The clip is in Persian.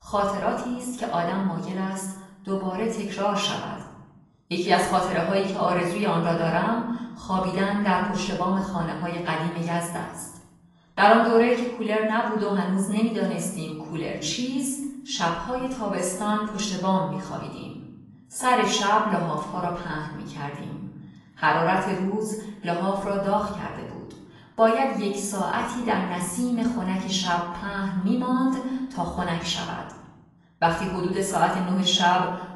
خاطراتی است که آدم مایل است دوباره تکرار شود یکی از خاطره هایی که آرزوی آن را دارم خوابیدن در پشت بام خانه های قدیم یزد است در آن دوره که کولر نبود و هنوز نمیدانستیم کولر چیست شبهای تابستان پشت بام می خوابیدیم. سر شب لحاف ها را پهن می کردیم. حرارت روز لحاف را داغ کرده بود. باید یک ساعتی در نسیم خنک شب پهن می ماند تا خنک شود. وقتی حدود ساعت نه شب